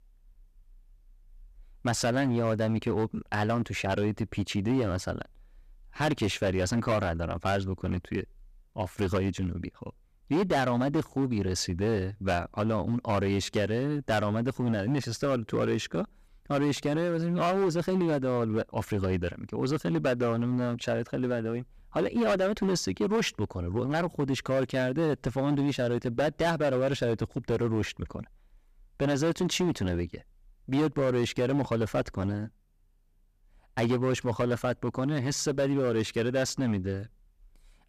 مثلا یه آدمی که الان تو شرایط پیچیده یه مثلا هر کشوری اصلا کار ندارم فرض بکنه توی آفریقای جنوبی خب یه درآمد خوبی رسیده و حالا اون آرایشگره درآمد خوبی نداره نشسته حالا تو آرایشگاه آرایشگره واسه آرایش خیلی بده آر آفریقایی داره میگه اوضاع خیلی بده خیلی بده حالا این آدم تونسته که رشد بکنه رو خودش کار کرده اتفاقا دو این شرایط بد ده برابر شرایط خوب داره رشد میکنه به نظرتون چی میتونه بگه بیاد با آرایشگر مخالفت کنه اگه باش مخالفت بکنه حس بدی به آرشگره دست نمیده